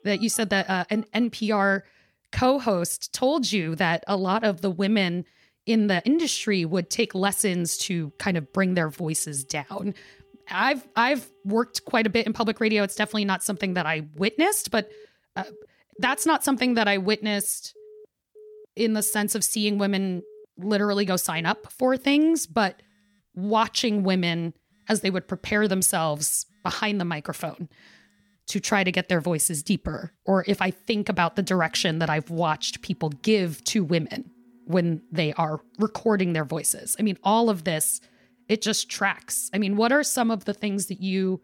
that you said that uh, an NPR co-host told you that a lot of the women in the industry would take lessons to kind of bring their voices down. I've I've worked quite a bit in public radio. It's definitely not something that I witnessed, but uh, that's not something that I witnessed in the sense of seeing women Literally go sign up for things, but watching women as they would prepare themselves behind the microphone to try to get their voices deeper. Or if I think about the direction that I've watched people give to women when they are recording their voices. I mean, all of this, it just tracks. I mean, what are some of the things that you